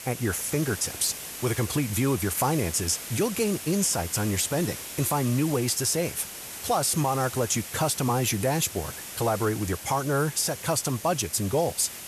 at your fingertips. With a complete view of your finances, you'll gain insights on your spending and find new ways to save. Plus Monarch lets you customize your dashboard, collaborate with your partner, set custom budgets and goals,